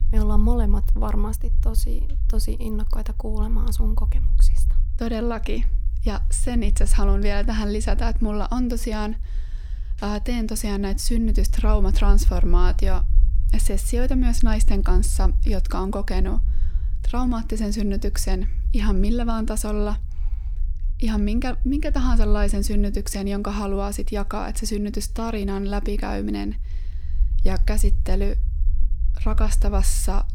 me ollaan molemmat varmasti tosi, tosi innokkaita kuulemaan sun kokemuksista. Todellakin. Ja sen itse asiassa haluan vielä tähän lisätä, että mulla on tosiaan, ää, teen tosiaan näitä synnytystraumatransformaatio-sessioita myös naisten kanssa, jotka on kokenut traumaattisen synnytyksen ihan millä vaan tasolla, ihan minkä, minkä tahansa laisen synnytyksen, jonka haluaa sit jakaa, että se synnytystarinan läpikäyminen ja käsittely rakastavassa,